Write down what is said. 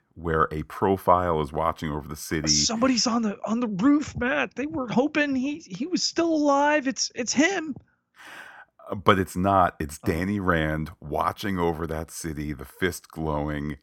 where a profile is watching over the city somebody's on the on the roof matt they were hoping he he was still alive it's it's him but it's not it's okay. Danny Rand watching over that city the fist glowing